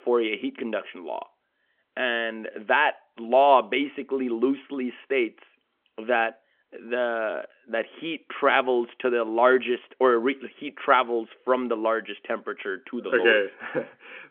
Fourier heat conduction law. And that law basically loosely states that, the, that heat travels to the largest or re, heat travels from the largest temperature to the okay. lowest.